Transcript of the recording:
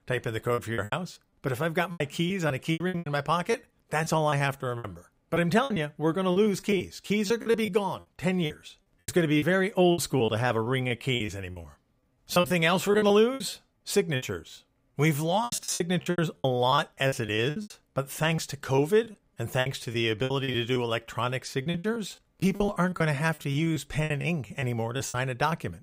type in the code for your house. But if I've got my keys on a key ring in my pocket, That's all I have to remember. But I'm telling you, we're going to lose keys. Keys are going to be gone 10 years. It's going to be very old school to have a ring of keys anymore. Something else we're going to lose signatures. We've lost signatures a lot as it is, but thanks to COVID and thanks to the ability to do electronic signatures, people aren't going to have to use pen and ink anymore to sign a